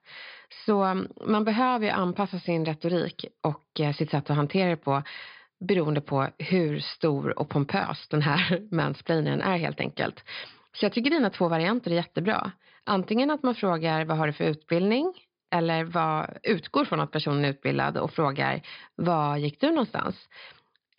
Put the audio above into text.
Så man behöver anpassa sin retorik och sitt sätt att hantera det på beroende på hur stor och pompös den här mensplainaren är helt enkelt. Så jag tycker dina två varianter är jättebra. Antingen att man frågar vad har du för utbildning? Eller vad utgår från att personen är utbildad och frågar vad gick du någonstans?